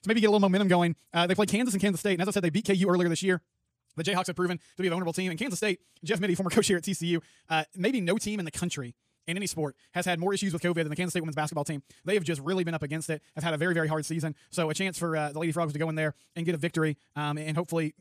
to maybe get a little momentum going. Uh, they played Kansas and Kansas State, and as I said, they beat KU earlier this year. The Jayhawks have proven to be a vulnerable team. And Kansas State, Jeff Mitty, former coach here at TCU, uh, maybe no team in the country in any sport has had more issues with covid than the kansas state women's basketball team they have just really been up against it have had a very very hard season so a chance for uh, the lady frogs to go in there and get a victory um, and hopefully